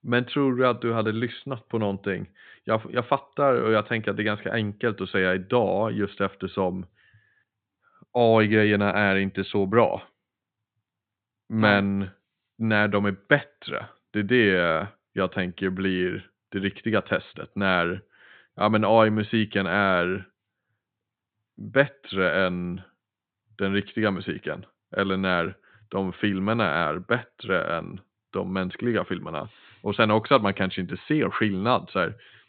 Men tror du att du hade lyssnat på någonting? Jag, jag fattar och jag tänker att det är ganska enkelt att säga idag just eftersom AI-grejerna är inte så bra. Men när de är bättre, det är det jag tänker blir det riktiga testet. När ja men AI-musiken är bättre än den riktiga musiken. Eller när de filmerna är bättre än de mänskliga filmerna. Och sen också att man kanske inte ser skillnad. Så här,